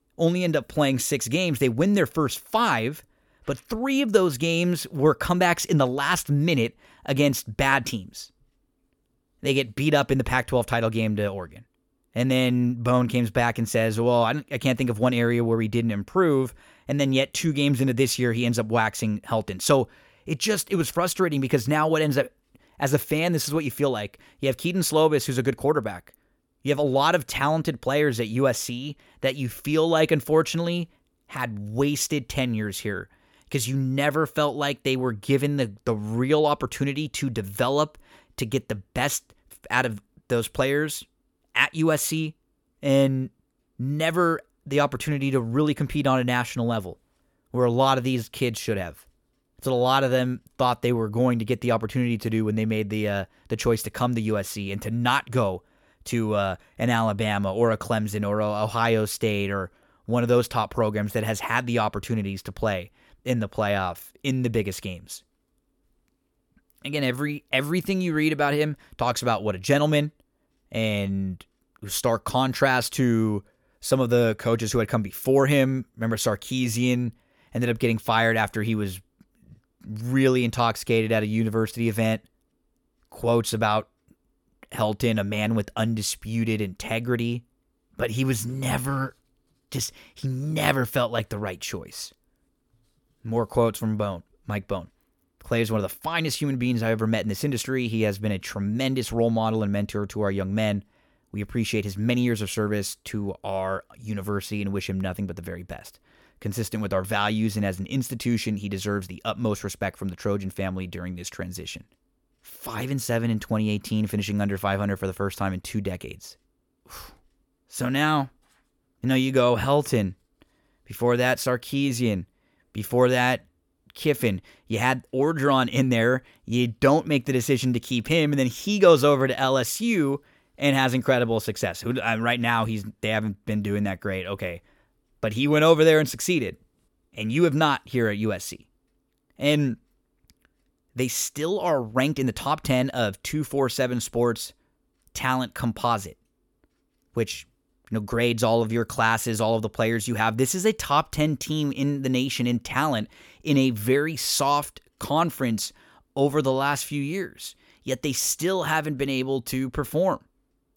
only end up playing six games they win their first five but three of those games were comebacks in the last minute against bad teams they get beat up in the Pac-12 title game to Oregon. And then Bone comes back and says, well, I can't think of one area where he didn't improve. And then yet two games into this year, he ends up waxing Helton. So it just, it was frustrating because now what ends up, as a fan this is what you feel like. You have Keaton Slobis who's a good quarterback. You have a lot of talented players at USC that you feel like, unfortunately, had wasted 10 years here. Because you never felt like they were given the, the real opportunity to develop, to get the best out of those players at usc and never the opportunity to really compete on a national level where a lot of these kids should have so a lot of them thought they were going to get the opportunity to do when they made the, uh, the choice to come to usc and to not go to uh, an alabama or a clemson or a ohio state or one of those top programs that has had the opportunities to play in the playoff in the biggest games Again, every everything you read about him talks about what a gentleman and stark contrast to some of the coaches who had come before him. Remember Sarkeesian ended up getting fired after he was really intoxicated at a university event. Quotes about Helton, a man with undisputed integrity, but he was never just he never felt like the right choice. More quotes from Bone Mike Bone. Clay is one of the finest human beings I have ever met in this industry. He has been a tremendous role model and mentor to our young men. We appreciate his many years of service to our university and wish him nothing but the very best. Consistent with our values and as an institution, he deserves the utmost respect from the Trojan family during this transition. 5 and 7 in 2018 finishing under 500 for the first time in two decades. So now, you know you go Helton, before that Sarkeesian, before that Kiffin, you had Ordron in there. You don't make the decision to keep him, and then he goes over to LSU and has incredible success. Right now, he's they haven't been doing that great. Okay, but he went over there and succeeded, and you have not here at USC. And they still are ranked in the top ten of two four seven Sports Talent Composite, which. Know, grades all of your classes, all of the players you have. This is a top 10 team in the nation in talent in a very soft conference over the last few years, yet they still haven't been able to perform.